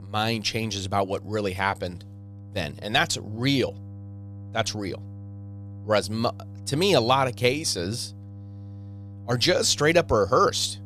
mind changes about what really happened then and that's real that's real whereas to me a lot of cases are just straight up rehearsed